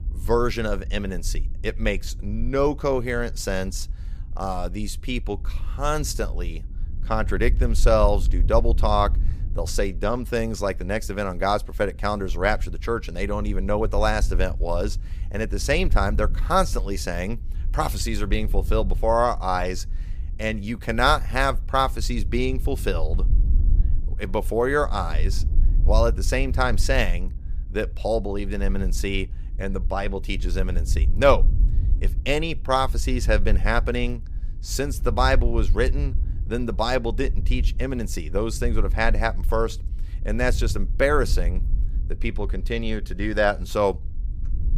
version of imminency it makes no coherent sense uh, these people constantly contradict themselves do double talk they'll say dumb things like the next event on god's prophetic calendar is the rapture of the church and they don't even know what the last event was and at the same time they're constantly saying prophecies are being fulfilled before our eyes and you cannot have prophecies being fulfilled before your eyes while at the same time saying that Paul believed in imminency and the Bible teaches imminency. No, if any prophecies have been happening since the Bible was written, then the Bible didn't teach imminency. Those things would have had to happen first. And that's just embarrassing that people continue to do that. And so